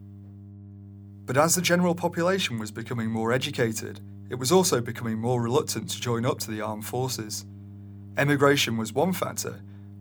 But as the general population was becoming more educated, it was also becoming more reluctant to join up to the armed forces. Emigration was one factor,